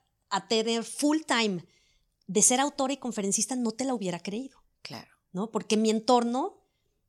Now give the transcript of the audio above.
a tener full time de ser autora y conferencista no te la hubiera creído claro ¿no? porque mi entorno